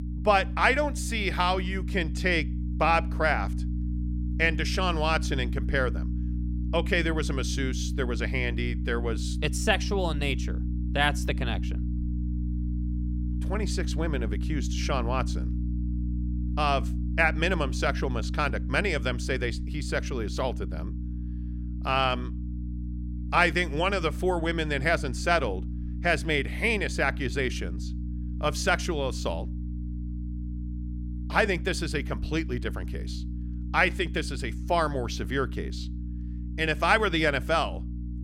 But I don't see how you can take Bob Kraft and Deshaun Watson and compare them. Okay, there was a masseuse, there was a handy, there was. It's sexual in nature. That's the connection. Twenty-six women have accused Deshaun Watson of. At minimum sexual misconduct. Many of them say they, he sexually assaulted them. Um, I think one of the four women that hasn't settled has made heinous accusations of sexual assault. I think this is a completely different case. I think this is a far more severe case. And if I were the NFL,